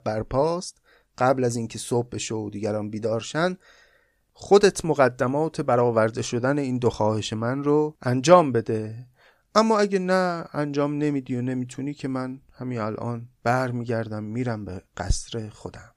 برپاست قبل از اینکه صبح بشه و دیگران بیدارشن خودت مقدمات برآورده شدن این دو خواهش من رو انجام بده اما اگه نه انجام نمیدی و نمیتونی که من همین الان بر میگردم میرم به قصر خودم